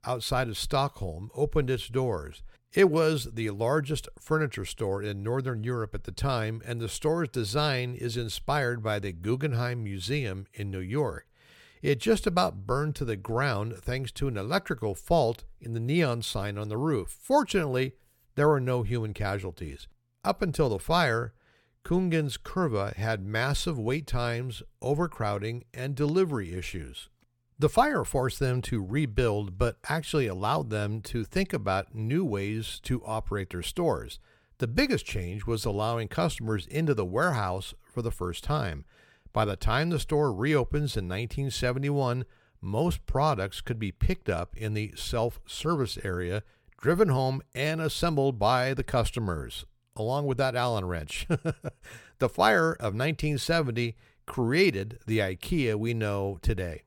outside of stockholm opened its doors it was the largest furniture store in Northern Europe at the time, and the store's design is inspired by the Guggenheim Museum in New York. It just about burned to the ground thanks to an electrical fault in the neon sign on the roof. Fortunately, there were no human casualties. Up until the fire, Kungens Kurva had massive wait times, overcrowding, and delivery issues. The fire forced them to rebuild, but actually allowed them to think about new ways to operate their stores. The biggest change was allowing customers into the warehouse for the first time. By the time the store reopens in 1971, most products could be picked up in the self service area, driven home, and assembled by the customers, along with that Allen wrench. the fire of 1970 created the IKEA we know today.